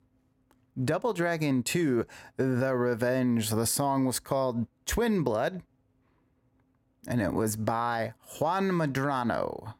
double dragon 2 the revenge the song was called twin blood and it was by juan madrano